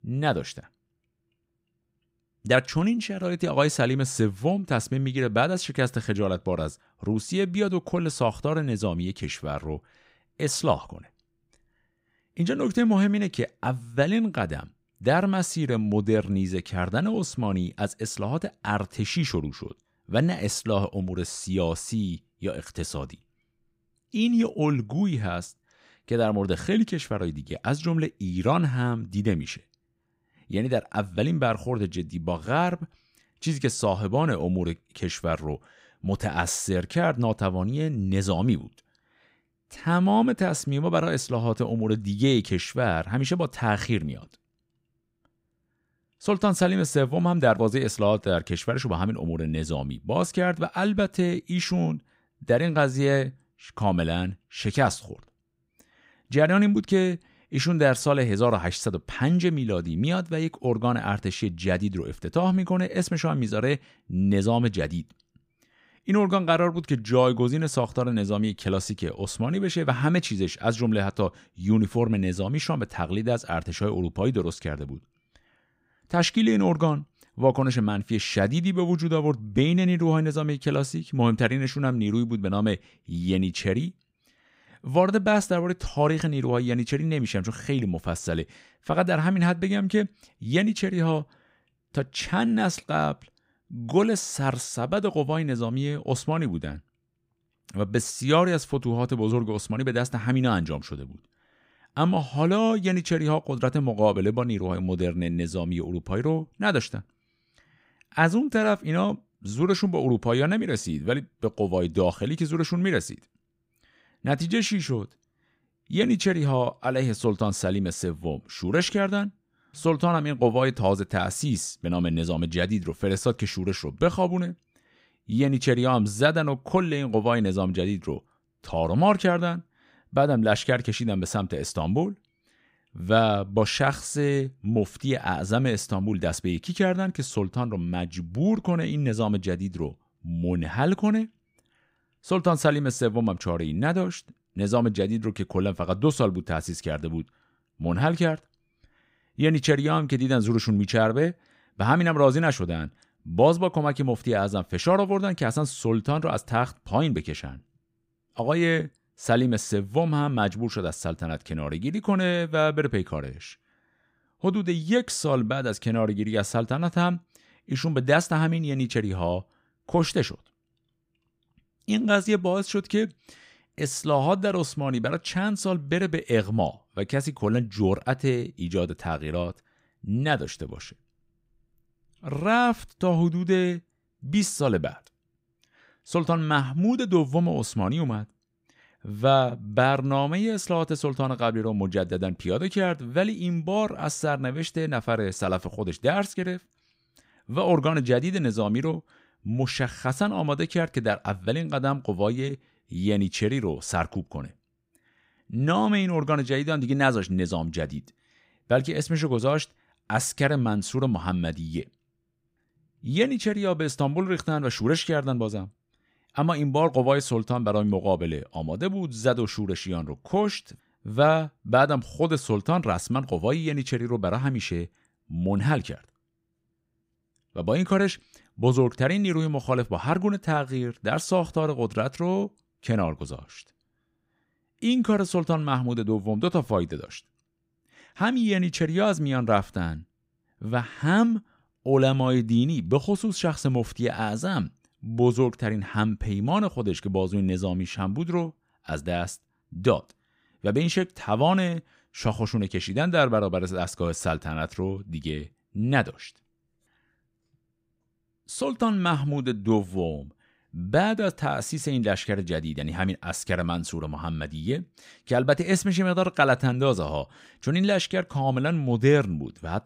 نداشتند. در چنین شرایطی آقای سلیم سوم تصمیم میگیره بعد از شکست خجالتبار بار از روسیه بیاد و کل ساختار نظامی کشور رو اصلاح کنه اینجا نکته مهم اینه که اولین قدم در مسیر مدرنیزه کردن عثمانی از اصلاحات ارتشی شروع شد و نه اصلاح امور سیاسی یا اقتصادی این یه الگویی هست که در مورد خیلی کشورهای دیگه از جمله ایران هم دیده میشه یعنی در اولین برخورد جدی با غرب چیزی که صاحبان امور کشور رو متاثر کرد ناتوانی نظامی بود تمام تصمیم ها برای اصلاحات امور دیگه کشور همیشه با تأخیر میاد سلطان سلیم سوم هم دروازه اصلاحات در کشورش رو با همین امور نظامی باز کرد و البته ایشون در این قضیه کاملا شکست خورد جریان این بود که ایشون در سال 1805 میلادی میاد و یک ارگان ارتشی جدید رو افتتاح میکنه اسمش هم میذاره نظام جدید این ارگان قرار بود که جایگزین ساختار نظامی کلاسیک عثمانی بشه و همه چیزش از جمله حتی یونیفرم نظامیش به تقلید از ارتشهای اروپایی درست کرده بود تشکیل این ارگان واکنش منفی شدیدی به وجود آورد بین نیروهای نظامی کلاسیک مهمترینشون هم نیروی بود به نام ینیچری وارد بحث درباره تاریخ نیروهای ینیچری نمیشم چون خیلی مفصله فقط در همین حد بگم که ینیچریها تا چند نسل قبل گل سرسبد قوای نظامی عثمانی بودند و بسیاری از فتوحات بزرگ عثمانی به دست همینا انجام شده بود اما حالا یعنی چری ها قدرت مقابله با نیروهای مدرن نظامی اروپایی رو نداشتن از اون طرف اینا زورشون به اروپا نمیرسید ولی به قوای داخلی که زورشون میرسید نتیجه شی شد یعنی چری ها علیه سلطان سلیم سوم شورش کردند سلطان هم این قوای تازه تأسیس به نام نظام جدید رو فرستاد که شورش رو بخوابونه یعنی هم زدن و کل این قوای نظام جدید رو تارمار کردن بعدم لشکر کشیدن به سمت استانبول و با شخص مفتی اعظم استانبول دست به یکی کردن که سلطان رو مجبور کنه این نظام جدید رو منحل کنه سلطان سلیم سوم هم چاره ای نداشت نظام جدید رو که کلا فقط دو سال بود تأسیس کرده بود منحل کرد نیچری یعنی هم که دیدن زورشون میچربه به همینم راضی نشدن باز با کمک مفتی اعظم فشار آوردن که اصلا سلطان رو از تخت پایین بکشن آقای سلیم سوم هم مجبور شد از سلطنت کنارگیری کنه و بره پیکارش حدود یک سال بعد از کنارگیری از سلطنت هم ایشون به دست همین یه نیچری ها کشته شد این قضیه باعث شد که اصلاحات در عثمانی برای چند سال بره به اغما و کسی کلا جرأت ایجاد تغییرات نداشته باشه رفت تا حدود 20 سال بعد سلطان محمود دوم عثمانی اومد و برنامه اصلاحات سلطان قبلی را مجددا پیاده کرد ولی این بار از سرنوشت نفر سلف خودش درس گرفت و ارگان جدید نظامی رو مشخصا آماده کرد که در اولین قدم قوای ینیچری رو سرکوب کنه نام این ارگان جدید دیگه نذاشت نظام جدید بلکه اسمش گذاشت اسکر منصور محمدیه یه نیچری به استانبول ریختن و شورش کردن بازم اما این بار قوای سلطان برای مقابله آماده بود زد و شورشیان رو کشت و بعدم خود سلطان رسما قوای ینیچری رو برای همیشه منحل کرد و با این کارش بزرگترین نیروی مخالف با هر گونه تغییر در ساختار قدرت رو کنار گذاشت این کار سلطان محمود دوم دو تا فایده داشت هم یعنی از میان رفتن و هم علمای دینی به خصوص شخص مفتی اعظم بزرگترین همپیمان خودش که بازوی نظامیش هم بود رو از دست داد و به این شکل توان شاخشون کشیدن در برابر دستگاه سلطنت رو دیگه نداشت سلطان محمود دوم بعد از تأسیس این لشکر جدید یعنی همین اسکر منصور محمدیه که البته اسمش مقدار غلط ها چون این لشکر کاملا مدرن بود و